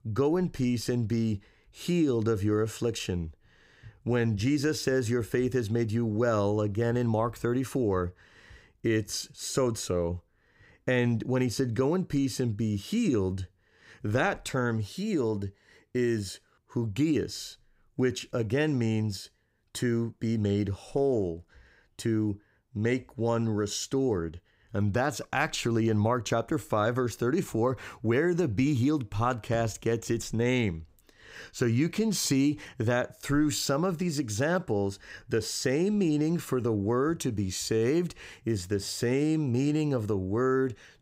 Go in peace and be healed of your affliction. When Jesus says your faith has made you well again in Mark thirty-four, it's so-so. And when he said go in peace and be healed, that term healed is hugias, which again means to be made whole, to make one restored. And that's actually in Mark chapter five verse thirty-four, where the be healed podcast gets its name. So, you can see that through some of these examples, the same meaning for the word to be saved is the same meaning of the word